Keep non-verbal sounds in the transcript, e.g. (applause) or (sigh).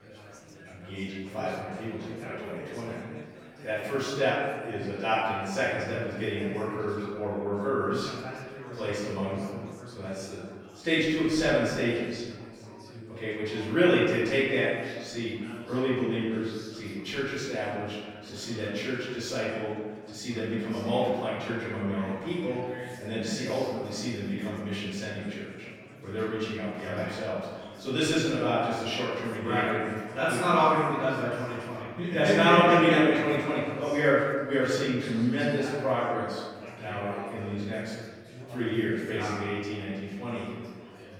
engaging 500 people groups by 2020, that first step is adopting the second step mm-hmm. is getting a workers or workers placed among them so that's the stage 2 of 7 stages okay which is really to take that see early believers see a church established to so see that church discipled to see them become a multiplying church among their own people and then to see ultimately see them become a mission sending church where they're reaching out beyond right. themselves. So this isn't about just a short-term engagement. Right. That's we, not all going to be done by 2020. (laughs) that's not all going to be done by 2020. But we are we are seeing tremendous progress now in these next three years, basically wow. 18, 19, 20,